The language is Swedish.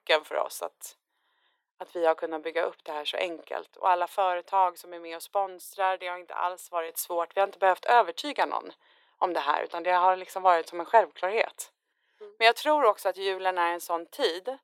för oss. Att att vi har kunnat bygga upp det här så enkelt. Och alla företag som är med och sponsrar, det har inte alls varit svårt. Vi har inte behövt övertyga någon om det här, utan det har liksom varit som en självklarhet. Mm. Men jag tror också att julen är en sån tid